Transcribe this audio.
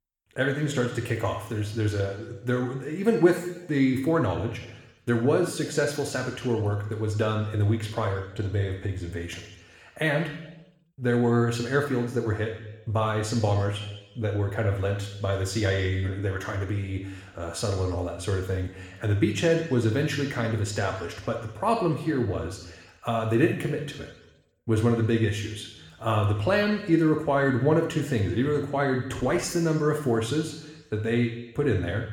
everything starts to kick off there's there's a there even with the foreknowledge. There was successful saboteur work that was done in the weeks prior to the Bay of Pigs invasion, and there were some airfields that were hit by some bombers that were kind of lent by the CIA. They were trying to be uh, subtle and all that sort of thing. And the beachhead was eventually kind of established, but the problem here was uh, they didn't commit to it. it. Was one of the big issues. Uh, the plan either required one of two things: it either required twice the number of forces that they put in there,